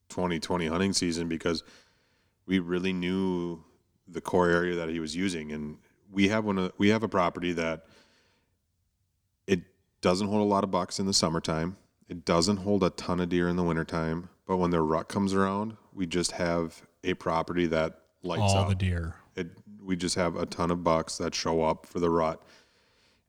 hunting season because we really knew the core area that he was using. And we have one of, we have a property that it doesn't hold a lot of bucks in the summertime. It doesn't hold a ton of deer in the wintertime. But when the rut comes around, we just have a property that lights all up all the deer. It, we just have a ton of bucks that show up for the rut,